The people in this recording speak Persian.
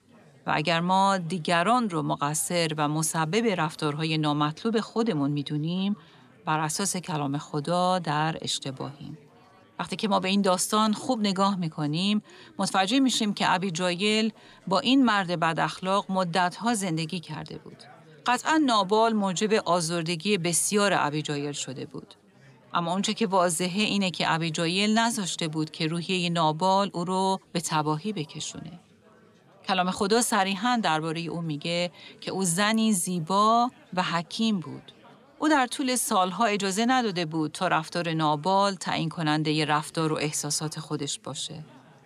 و اگر ما دیگران رو مقصر و مسبب رفتارهای نامطلوب خودمون میدونیم بر اساس کلام خدا در اشتباهیم. وقتی که ما به این داستان خوب نگاه میکنیم متوجه میشیم که ابی جایل با این مرد بد اخلاق مدت ها زندگی کرده بود قطعا نابال موجب آزردگی بسیار ابی جایل شده بود اما اونچه که واضحه اینه که ابی جایل نذاشته بود که روحیه نابال او رو به تباهی بکشونه کلام خدا صریحا درباره او میگه که او زنی زیبا و حکیم بود او در طول سالها اجازه نداده بود تا رفتار نابال تعیین کننده ی رفتار و احساسات خودش باشه.